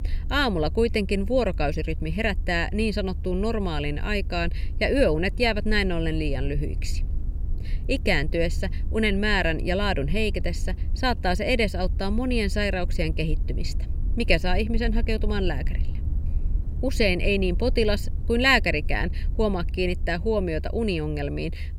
Aamulla kuitenkin vuorokausirytmi herättää niin sanottuun normaalin aikaan ja yöunet jäävät näin ollen liian lyhyiksi. Ikääntyessä unen määrän ja laadun heiketessä saattaa se edesauttaa monien sairauksien kehittymistä, mikä saa ihmisen hakeutumaan lääkärille. Usein ei niin potilas kuin lääkärikään huomaa kiinnittää huomiota uniongelmiin,